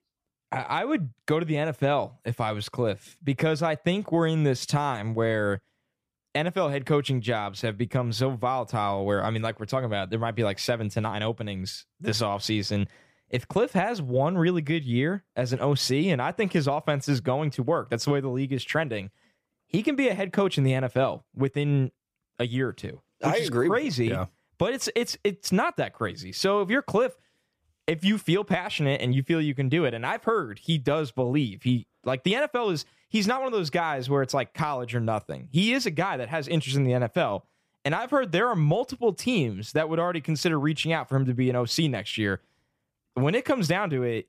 I would go to the NFL if I was Cliff, because I think we're in this time where. NFL head coaching jobs have become so volatile. Where I mean, like we're talking about, there might be like seven to nine openings this off season. If Cliff has one really good year as an OC, and I think his offense is going to work. That's the way the league is trending. He can be a head coach in the NFL within a year or two. Which I is agree, crazy, yeah. but it's it's it's not that crazy. So if you're Cliff, if you feel passionate and you feel you can do it, and I've heard he does believe he like the NFL is he's not one of those guys where it's like college or nothing he is a guy that has interest in the nfl and i've heard there are multiple teams that would already consider reaching out for him to be an oc next year when it comes down to it